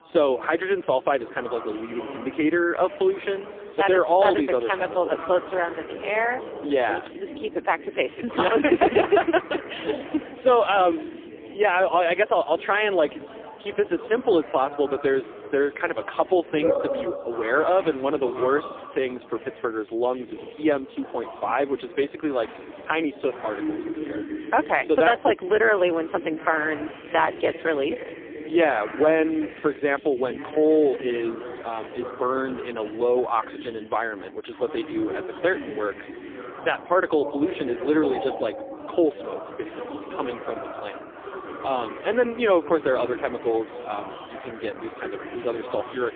So hydrogen sulfide is kind of like the leading indicator of pollution, but that there is, are all these a other chemical chemicals that floats around in the air. Yeah, let's, let's keep it back to basics. so um, yeah, I, I guess I'll, I'll try and like s- keep this as simple as possible. But there's there are kind of a couple things to be aware of, and one of the worst things for Pittsburghers' lungs is PM two point five, which is basically like tiny soot particles in the air. Okay, so, so that's, that's like literally when something burns that gets released. Yeah, when for example when coal is um, is burned in a low oxygen environment, which is what they do at the Clairton Works, that particle pollution is literally just like. Coal smoke basically coming from the plant. Um, and then, you know, of course, there are other chemicals. Um, you can get these kind of these other sulfuric